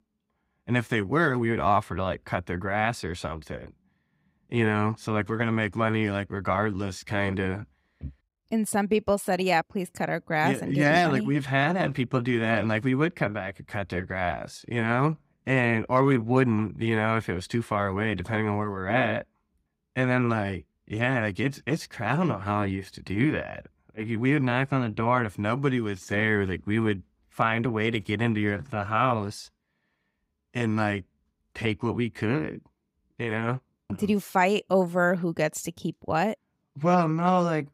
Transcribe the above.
And if they were, we would offer to like cut their grass or something, you know. So like we're gonna make money like regardless, kind of. And some people said, yeah, please cut our grass. Yeah, and give Yeah, money. like we've had had people do that, and like we would come back and cut their grass, you know. And or we wouldn't, you know, if it was too far away, depending on where we're at. And then like yeah, like it's it's. I don't know how I used to do that. Like we would knock on the door, and if nobody was there, like we would find a way to get into your the house and like take what we could you know did you fight over who gets to keep what well no like